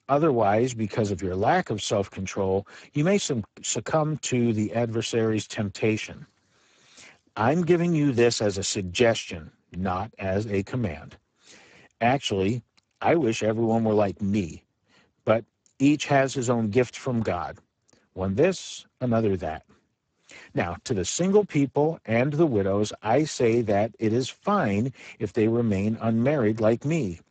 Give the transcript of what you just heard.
Otherwise, because of your lack of self control, you may succumb to the adversary's temptation. I am giving you this as a suggestion, not as a command. Actually, I wish everyone were like me, but each has his own gift from God. One this, another that. Now to the single people and the widows I say that it is fine if they remain unmarried like me,